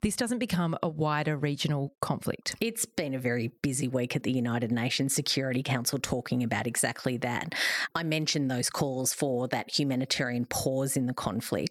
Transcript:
this doesn't become a wider regional conflict. It's been a very busy week at the United Nations Security Council talking about exactly that. I mentioned those calls for that humanitarian pause in the